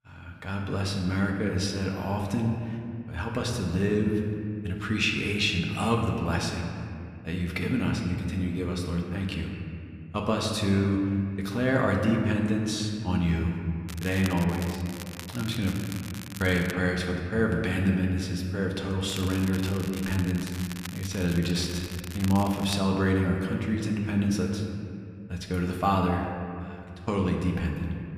uh, god bless america is said often but help us to live in appreciation of the blessings that you've given us and you continue to give us lord thank you help us to declare our dependence on you today and always i'm just going to pray a prayer it's called the prayer of abandonment this is a prayer of total surrender total dependence like i said as we just came off of celebrating our country's independence let's Let's go to the Father, uh, totally dependent.